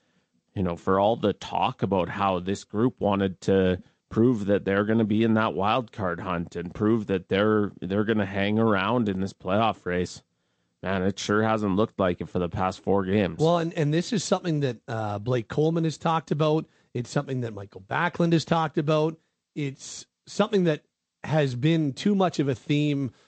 you know for all the talk about how this group wanted to Prove that they're gonna be in that wild card hunt and prove that they're they're gonna hang around in this playoff race. Man, it sure hasn't looked like it for the past four games. Well, and, and this is something that uh Blake Coleman has talked about. It's something that Michael Backlund has talked about. It's something that has been too much of a theme